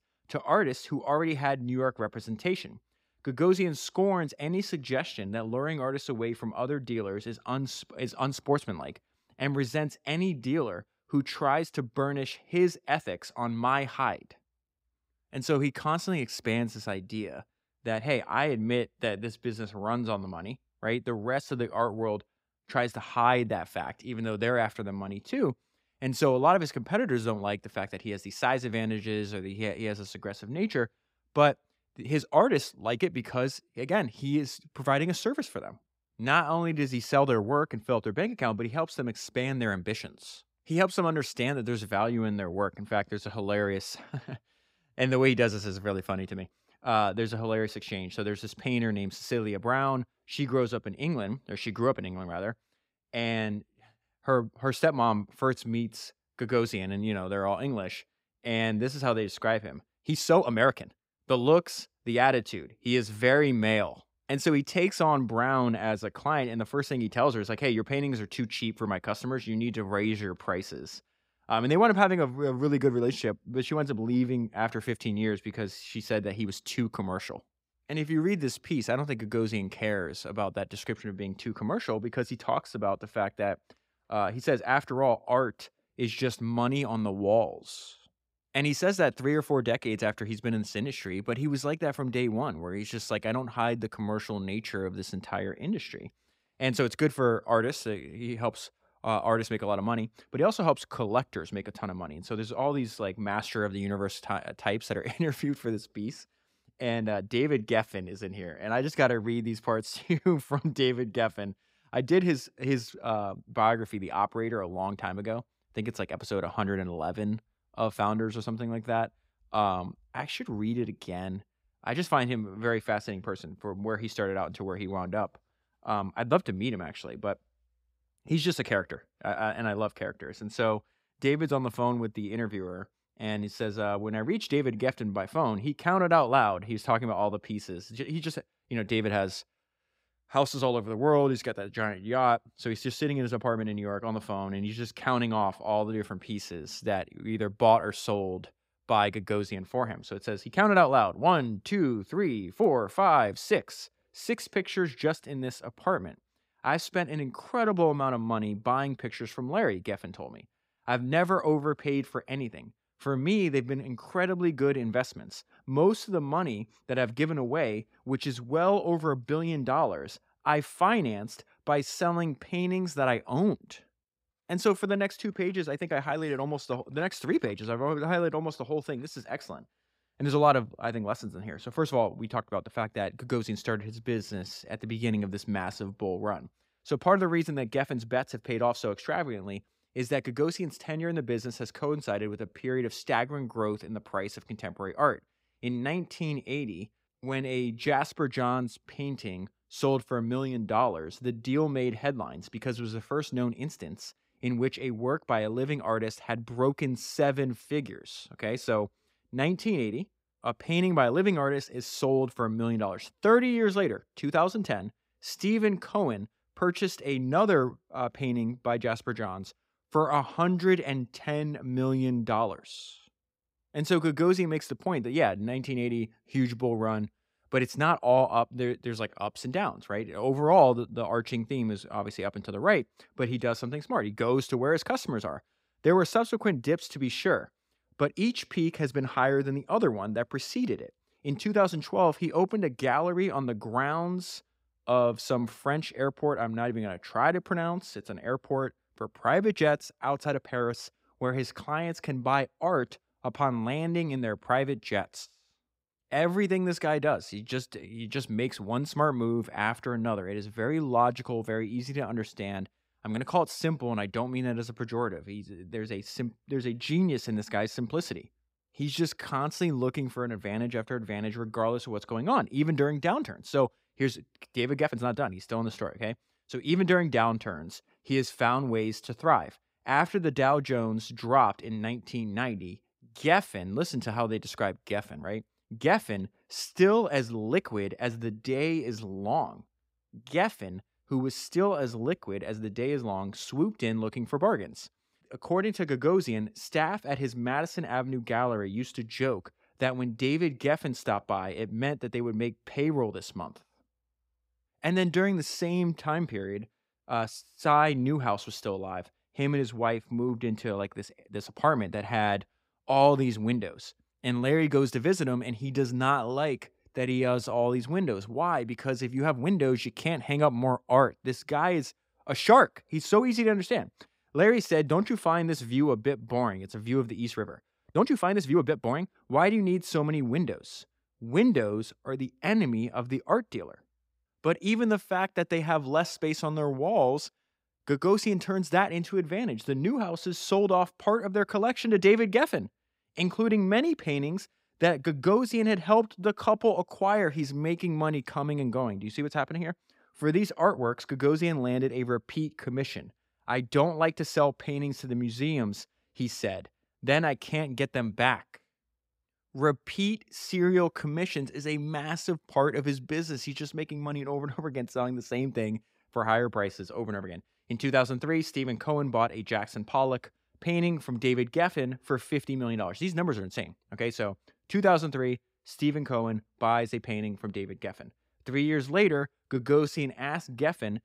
to artists who already had New York representation. Gagosian scorns any suggestion that luring artists away from other dealers is, uns- is unsportsmanlike and resents any dealer who tries to burnish his ethics on my hide. And so he constantly expands this idea that, hey, I admit that this business runs on the money, right? The rest of the art world. Tries to hide that fact, even though they're after the money too, and so a lot of his competitors don't like the fact that he has these size advantages or that he has this aggressive nature. But his artists like it because, again, he is providing a service for them. Not only does he sell their work and fill up their bank account, but he helps them expand their ambitions. He helps them understand that there's value in their work. In fact, there's a hilarious, and the way he does this is really funny to me. Uh, there's a hilarious exchange. So there's this painter named Cecilia Brown. She grows up in England, or she grew up in England, rather. And her, her stepmom first meets Gagosian, and you know, they're all English, and this is how they describe him. He's so American. The looks, the attitude. He is very male. And so he takes on Brown as a client, and the first thing he tells her is like, "Hey, your paintings are too cheap for my customers. You need to raise your prices." Um, and they wound up having a, a really good relationship, but she winds up leaving after 15 years, because she said that he was too commercial. And if you read this piece, I don't think Gagosian cares about that description of being too commercial because he talks about the fact that uh, he says, after all, art is just money on the walls. And he says that three or four decades after he's been in this industry. But he was like that from day one where he's just like, I don't hide the commercial nature of this entire industry. And so it's good for artists. He helps uh, artists make a lot of money, but he also helps collectors make a ton of money. And so there's all these like master of the universe ty- types that are interviewed for this piece. And uh, David Geffen is in here, and I just got to read these parts to you from David Geffen. I did his his uh, biography, The Operator, a long time ago. I think it's like episode 111 of Founders or something like that. Um, I should read it again. I just find him a very fascinating person from where he started out to where he wound up. Um, I'd love to meet him actually, but he's just a character, uh, and I love characters. And so David's on the phone with the interviewer. And he says, uh, when I reached David Geffen by phone, he counted out loud. He's talking about all the pieces. He just, you know, David has houses all over the world. He's got that giant yacht. So he's just sitting in his apartment in New York on the phone, and he's just counting off all the different pieces that either bought or sold by Gagosian for him. So it says he counted out loud: one, two, three, four, five, six. Six pictures just in this apartment. I've spent an incredible amount of money buying pictures from Larry. Geffen told me I've never overpaid for anything. For me, they've been incredibly good investments. Most of the money that I've given away, which is well over a billion dollars, I financed by selling paintings that I owned. And so, for the next two pages, I think I highlighted almost the, the next three pages. I've highlighted almost the whole thing. This is excellent, and there's a lot of I think lessons in here. So, first of all, we talked about the fact that Gagosian started his business at the beginning of this massive bull run. So, part of the reason that Geffen's bets have paid off so extravagantly. Is that Gagosian's tenure in the business has coincided with a period of staggering growth in the price of contemporary art. In 1980, when a Jasper Johns painting sold for a million dollars, the deal made headlines because it was the first known instance in which a work by a living artist had broken seven figures. Okay, so 1980, a painting by a living artist is sold for a million dollars. 30 years later, 2010, Stephen Cohen purchased another uh, painting by Jasper Johns for $110 million. And so Gagosian makes the point that, yeah, 1980, huge bull run, but it's not all up. There, there's like ups and downs, right? Overall, the, the arching theme is obviously up and to the right, but he does something smart. He goes to where his customers are. There were subsequent dips to be sure, but each peak has been higher than the other one that preceded it. In 2012, he opened a gallery on the grounds of some French airport. I'm not even going to try to pronounce. It's an airport. For private jets outside of Paris, where his clients can buy art upon landing in their private jets, everything this guy does, he just he just makes one smart move after another. It is very logical, very easy to understand. I'm gonna call it simple, and I don't mean that as a pejorative. He's, there's a sim, there's a genius in this guy's simplicity. He's just constantly looking for an advantage after advantage, regardless of what's going on, even during downturns. So here's David Geffen's not done. He's still in the story. Okay, so even during downturns. He has found ways to thrive. After the Dow Jones dropped in 1990, Geffen, listen to how they describe Geffen, right? Geffen, still as liquid as the day is long. Geffen, who was still as liquid as the day is long, swooped in looking for bargains. According to Gagosian, staff at his Madison Avenue gallery used to joke that when David Geffen stopped by, it meant that they would make payroll this month. And then during the same time period, uh Cy Newhouse was still alive. Him and his wife moved into like this this apartment that had all these windows. And Larry goes to visit him and he does not like that he has all these windows. Why? Because if you have windows, you can't hang up more art. This guy is a shark. He's so easy to understand. Larry said, Don't you find this view a bit boring? It's a view of the East River. Don't you find this view a bit boring? Why do you need so many windows? Windows are the enemy of the art dealer. But even the fact that they have less space on their walls, Gagosian turns that into advantage. The new houses sold off part of their collection to David Geffen, including many paintings that Gagosian had helped the couple acquire. He's making money coming and going. Do you see what's happening here? For these artworks, Gagosian landed a repeat commission. I don't like to sell paintings to the museums, he said. Then I can't get them back. Repeat serial commissions is a massive part of his business. He's just making money over and over again, selling the same thing for higher prices over and over again. In 2003, Stephen Cohen bought a Jackson Pollock painting from David Geffen for $50 million. These numbers are insane. Okay, so 2003, Stephen Cohen buys a painting from David Geffen. Three years later, Gagosian asked Geffen